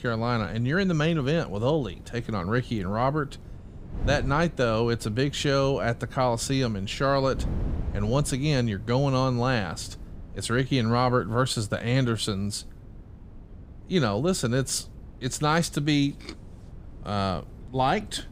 And you're in the main event with Ole taking on Ricky and Robert. That night though, it's a big show at the Coliseum in Charlotte and once again you're going on last. It's Ricky and Robert versus the Andersons. You know, listen, it's it's nice to be uh liked,